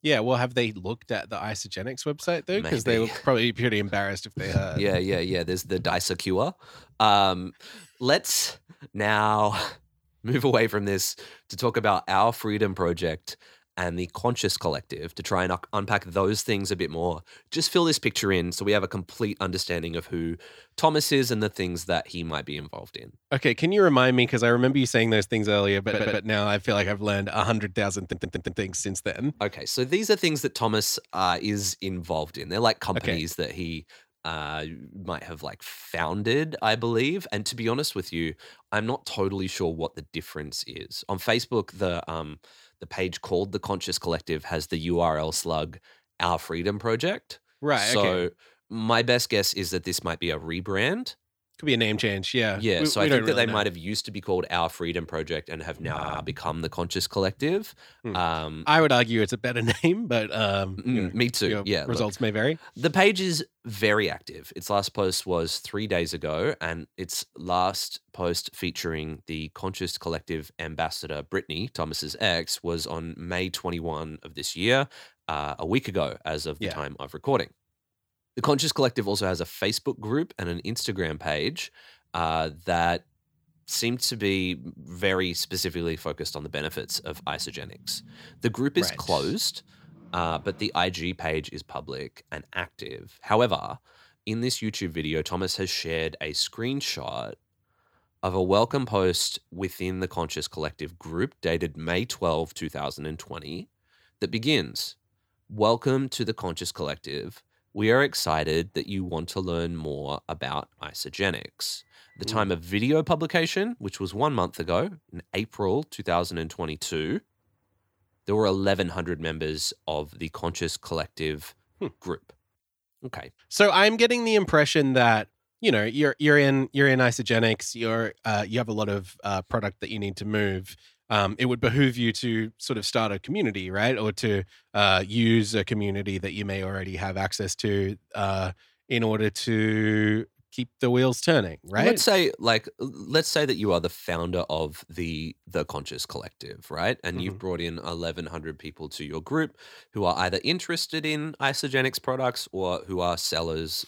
Yeah, well, have they looked at the Isogenics website though? Because they would probably be pretty embarrassed if they heard. yeah, yeah, yeah. There's the Dicer Cure. Um, let's now move away from this to talk about our Freedom Project. And the conscious collective to try and unpack those things a bit more. Just fill this picture in, so we have a complete understanding of who Thomas is and the things that he might be involved in. Okay, can you remind me? Because I remember you saying those things earlier, but now I feel like I've learned a hundred thousand things since then. Okay, so these are things that Thomas uh, is involved in. They're like companies okay. that he uh, might have like founded, I believe. And to be honest with you, I'm not totally sure what the difference is on Facebook. The um. The page called The Conscious Collective has the URL slug Our Freedom Project. Right. So, okay. my best guess is that this might be a rebrand could be a name change yeah yeah so we, we i think really that they know. might have used to be called our freedom project and have now become the conscious collective mm. um i would argue it's a better name but um mm, know, me too yeah results look, may vary the page is very active its last post was three days ago and its last post featuring the conscious collective ambassador brittany thomas's ex, was on may 21 of this year uh, a week ago as of the yeah. time of recording the Conscious Collective also has a Facebook group and an Instagram page uh, that seem to be very specifically focused on the benefits of isogenics. The group is right. closed, uh, but the IG page is public and active. However, in this YouTube video, Thomas has shared a screenshot of a welcome post within the Conscious Collective group dated May 12, 2020 that begins Welcome to the Conscious Collective. We are excited that you want to learn more about isogenics. At the time of video publication, which was one month ago in April two thousand and twenty two there were eleven hundred members of the conscious collective group, okay, so I'm getting the impression that you know you're you're in you're in isogenics you're uh, you have a lot of uh, product that you need to move. Um, it would behoove you to sort of start a community, right, or to uh, use a community that you may already have access to, uh, in order to keep the wheels turning, right? Let's say, like, let's say that you are the founder of the the Conscious Collective, right, and mm-hmm. you've brought in eleven hundred people to your group who are either interested in isogenics products or who are sellers